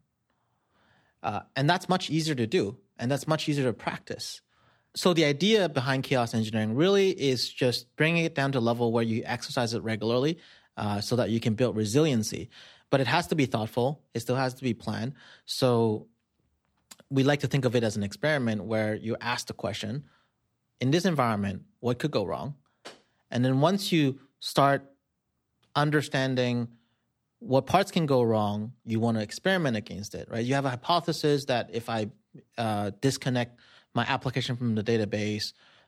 Uh, and that's much easier to do. And that's much easier to practice. So, the idea behind chaos engineering really is just bringing it down to a level where you exercise it regularly uh, so that you can build resiliency. But it has to be thoughtful, it still has to be planned. So, we like to think of it as an experiment where you ask the question, in this environment, what could go wrong? And then once you start understanding what parts can go wrong, you want to experiment against it, right? You have a hypothesis that if I uh, disconnect my application from the database,